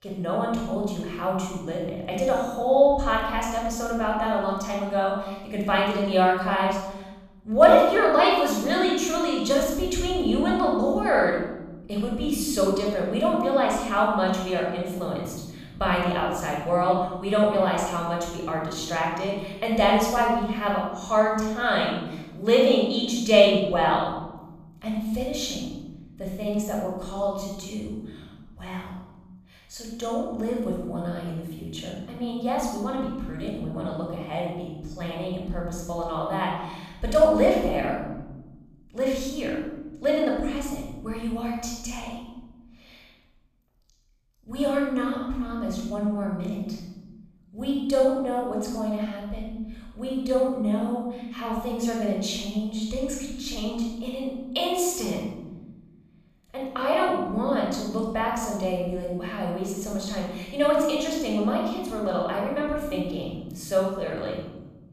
if no one told you how to live it? I did a whole podcast episode about that a long time ago. You can find it in the archives. What if your life was really, truly just between you and the Lord? It would be so different. We don't realize how much we are influenced by the outside world. We don't realize how much we are distracted. And that is why we have a hard time living each day well and finishing the things that we're called to do well. So, don't live with one eye in the future. I mean, yes, we want to be prudent and we want to look ahead and be planning and purposeful and all that, but don't live there. Live here. Live in the present where you are today. We are not promised one more minute. We don't know what's going to happen. We don't know how things are going to change. Things could change in an instant. And I don't want to look back someday and be like, wow, I wasted so much time. You know, it's interesting. When my kids were little, I remember thinking so clearly,